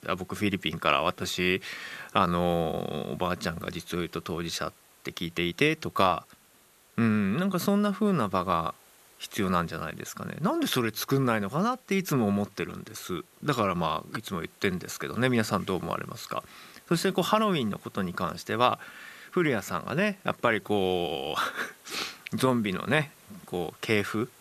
」あ僕フィリピンから私、あのー、おばあちゃんが実を言うと当事者って聞いていて」とか、うん、なんかそんな風な場が必要なんじゃないですかね。なななんんんででそれ作いいのかっっててつも思ってるんですだからまあいつも言ってるんですけどね皆さんどう思われますかそしてこうハロウィンのことに関しては古谷さんがねやっぱりこう ゾンビのねこう系譜